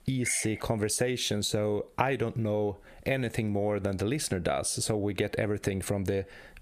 easy conversation. So I don't know anything more than the listener does. So we get everything from the